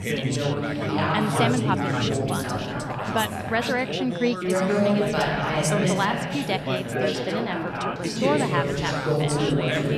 ditch and the salmon population plunged but resurrection creek is earning its name over the last few decades, there's been an effort to restore the habitat for fish.